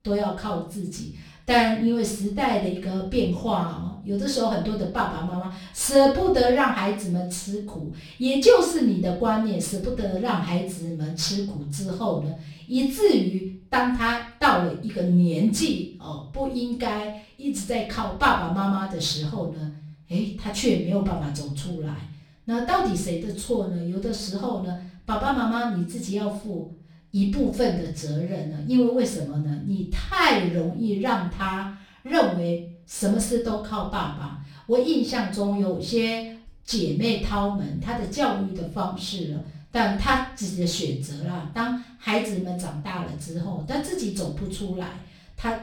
都要靠自己。但因为时代的一个变化哦，有的时候很多的爸爸妈妈舍不得让孩子们吃苦，也就是你的观念舍不得让孩子们吃苦之后呢，以至于当他到了一个年纪哦，不应该一直在靠爸爸妈妈的时候呢，诶，他却没有办法走出来。那到底谁的错呢？有的时候呢，爸爸妈妈你自己要负一部分的责任呢，因为为什么呢？你太容易让他认为什么事都靠爸爸。我印象中有些姐妹掏们，她的教育的方式，但她自己的选择了。当孩子们长大了之后，她自己走不出来，她。